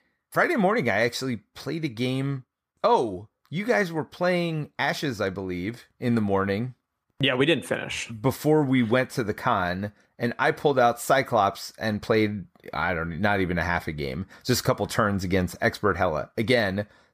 Friday morning, I actually played a game. Oh, you guys were playing Ashes, I believe, in the morning. Yeah, we didn't finish before we went to the con, and I pulled out Cyclops and played. I don't, know, not even a half a game, just a couple turns against Expert Hella again.